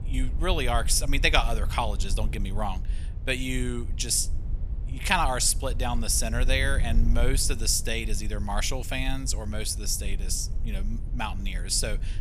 you really are, I mean, they got other colleges, don't get me wrong, but you just, you kind of are split down the center there. And most of the state is either Marshall fans or most of the state is, you know, Mountaineers. So